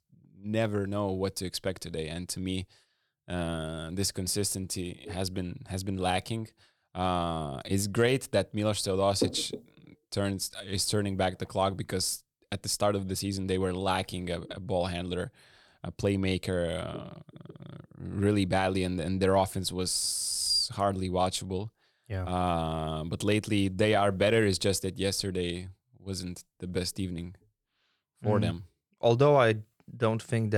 never know what to expect today. And to me, uh, this consistency has been has been lacking. Uh, it's great that Miloš Teodosic turns is turning back the clock because at the start of the season they were lacking a, a ball handler, a playmaker, uh, really badly and, and their offense was hardly watchable. Yeah, uh, but lately they are better. It's just that yesterday wasn't the best evening for mm-hmm. them. Although I don't think